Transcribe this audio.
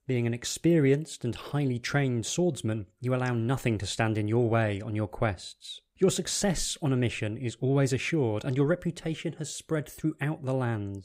Being an experienced and highly trained swordsman, you allow nothing to stand in your way on your quests. Your success on a mission is always assured, and your reputation has spread throughout the